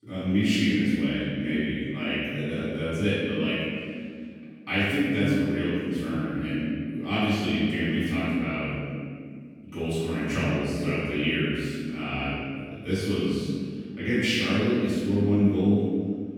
uh, Mishi in his way, maybe like that, that's it. But like, I think that's a real concern. And obviously, Dan, we've talked about. Goal scoring troubles throughout the years. Uh, this was against Charlotte. You score one goal